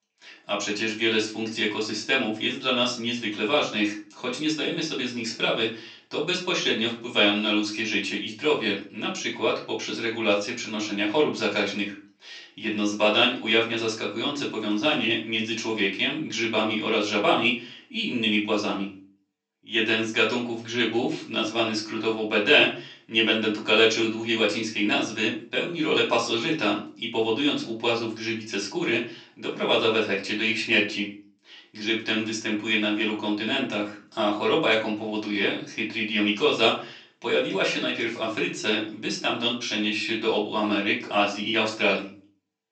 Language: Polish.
A przecież wiele z funkcji ekosystemów jest dla nas niezwykle ważnych, choć nie zdajemy sobie z nich sprawy, to bezpośrednio wpływają na ludzkie życie i zdrowie, na przykład poprzez regulację przenoszenia chorób zakaźnych. Jedno z badań ujawnia zaskakujące powiązanie między człowiekiem, grzybami oraz żabami i innymi płazami. Jeden z gatunków grzybów, nazwany skrótowo BD, nie będę tu kaleczył długiej łacińskiej nazwy, pełni rolę pasożyta i powodując upłazów grzybice skóry, doprowadza w efekcie do ich śmierci. Grzyb ten występuje na wielu kontynentach, a choroba jaką powoduje, hydridiomikoza, pojawiła się najpierw w Afryce, by stamtąd przenieść się do obu Ameryk, Azji i Australii.